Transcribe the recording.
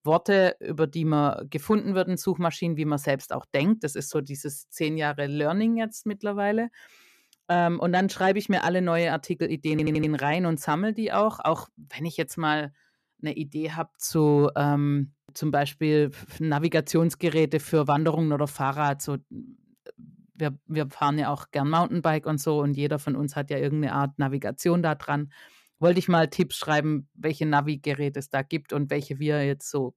Worte, über die man gefunden wird in Suchmaschinen, wie man selbst auch denkt. Das ist so dieses zehn Jahre Learning jetzt mittlerweile. Und dann schreibe ich mir alle neue Artikelideen rein und sammle die auch. Auch wenn ich jetzt mal eine Idee habe zu, ähm, zum Beispiel Navigationsgeräte für Wanderungen oder Fahrrad. So, wir, wir fahren ja auch gern Mountainbike und so und jeder von uns hat ja irgendeine Art Navigation da dran. Wollte ich mal Tipps schreiben, welche Naviggeräte es da gibt und welche wir jetzt so